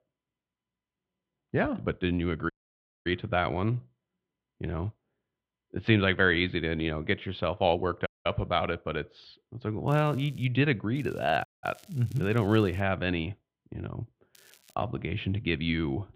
yeah but didn't you agree to that one you know it seems like very easy to you know get yourself all worked up about it but it's it's like well you, you did agree to that mm-hmm. they don't really have any you know obligation to give you